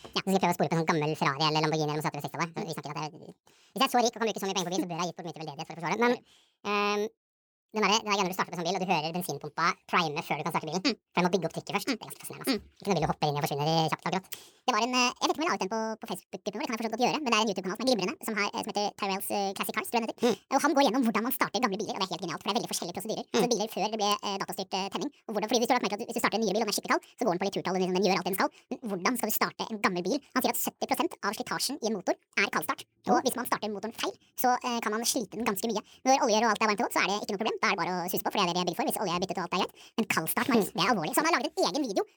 Ja. Så skal jeg prøve å spore opp en sånn gammel Ferrari eller Lamborghini eller Moserati ved 60-tallet. Mm. Vi snakker at jeg... hvis jeg er så rik og kan bruke så mye penger på bil, så bør jeg ha gitt bort mye til veldedighet for å forsvare det. Men um, den der, der greia når du starter opp en sånn bil, og du hører bensinpumpa prime før du du kan starte bilen. Mm. For det Det bygge opp trykket først. Mm. Det er ganske fascinerende. Altså. Mm. Det er ikke ikke bil du hopper inn i i og forsvinner i kjapt akkurat. Jeg jeg vet ikke om jeg la ut den på, på det det det det det det kan jeg jeg godt gjøre men men er er er er er er en en en en YouTube-kanal som er glimrende, som glimrende heter heter Classic Cars tror jeg den heter. Mm. Og han han og og og går går gjennom hvordan hvordan man starter starter gamle biler biler helt genialt, for det er veldig forskjellige prosedyrer, mm. altså biler før det ble datastyrt tenning og hvordan, fordi hvis hvis du du du har lagt at at nyere bil bil? den den den den skikkelig kald, så går den på litt hurtall, liksom den gjør alt den skal men hvordan skal du starte en gammel bil? Han sier at 70% av i en motor er kaldstart Mm. Og Hvis man starter motoren feil, så eh, kan man slite den ganske mye. Når oljer og alt er varmt og godt, så er det ikke noe problem. Da er det bare å suse på, for det er det de er bygd for hvis olje er byttet og alt er greit. Men kaldstart Marius, mm. det er alvorlig. Så Han har laget en egen video,